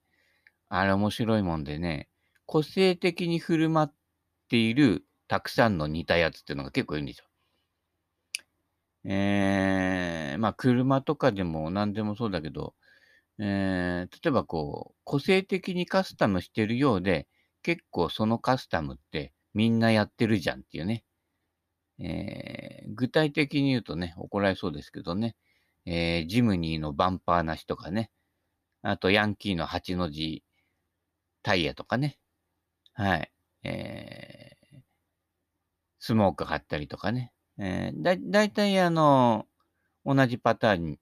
、あれ面白いもんでね、個性的に振る舞っているたくさんの似たやつっていうのが結構いるんでしょ。ええー、まあ、車とかでも何でもそうだけど、えー、例えばこう、個性的にカスタムしてるようで、結構そのカスタムってみんなやってるじゃんっていうね。えー、具体的に言うとね、怒られそうですけどね。えー、ジムニーのバンパーなしとかね。あとヤンキーの八の字タイヤとかね。はい。えー、スモーク貼ったりとかね。大、え、体、ー、あの、同じパターン